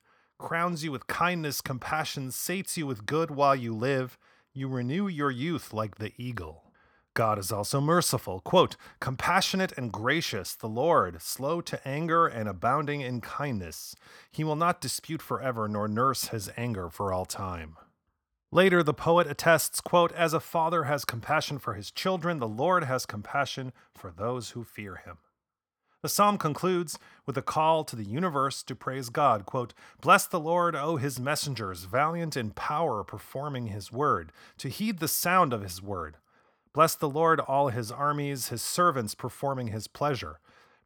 crowns you with kindness, compassion, sates you with good while you live. You renew your youth like the eagle. God is also merciful, quote, compassionate and gracious, the Lord, slow to anger and abounding in kindness. He will not dispute forever nor nurse his anger for all time. Later, the poet attests, quote, As a father has compassion for his children, the Lord has compassion for those who fear him. The psalm concludes with a call to the universe to praise God quote, Bless the Lord, O his messengers, valiant in power, performing his word, to heed the sound of his word. Bless the Lord, all his armies, his servants, performing his pleasure.